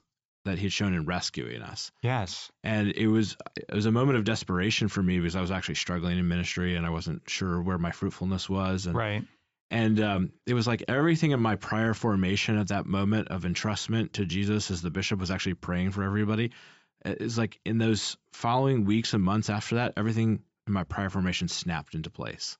that He had shown in rescuing us. Yes, and it was it was a moment of desperation for me because I was actually struggling in ministry and I wasn't sure where my fruitfulness was. And, right, and um, it was like everything in my prior formation at that moment of entrustment to Jesus, as the bishop was actually praying for everybody, is like in those following weeks and months after that, everything in my prior formation snapped into place.